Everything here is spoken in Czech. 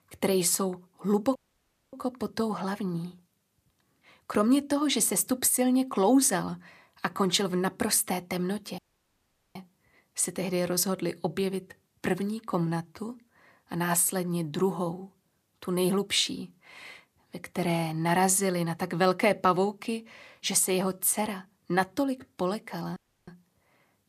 které jsou hluboko potou hlavní. Kromě toho, že se stup silně klouzal a končil v naprosté temnotě, se tehdy rozhodli objevit první komnatu a následně druhou. Tu nejhlubší, ve které narazili na tak velké pavouky, že se jeho dcera natolik polekala,